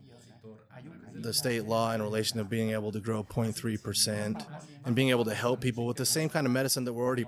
the state law in relation to being able to grow 0.3 percent and being able to help people with the same kind of medicine that we're already